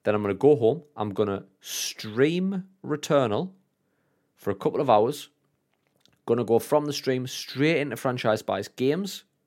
Then I'm gonna go home. I'm gonna stream Returnal for a couple of hours. Gonna go from the stream straight into Franchise Buys Games,